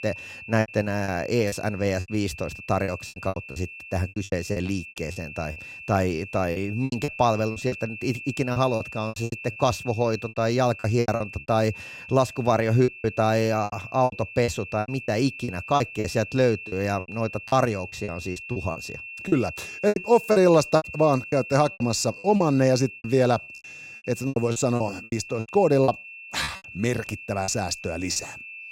näiden ESNVS 15 tarjouksen kautta sitten tähän kyseiseen liikkeeseen tai, tai, tai minkä palvelun sieltä nyt ikinä haluatkaan, on se sitten kasvohoito tai jalkahieronta tai laskuvarjohyppy tai autopesu tai mitä ikinä, kaikkea sieltä löytyy ja noita tarjouksia on siis tuhansia. Kyllä, eli offerillasta vaan käytte hakemassa omanne ja sitten vielä, että noin voi sanoa 15 koodilla, merkittävää säästöä lisää.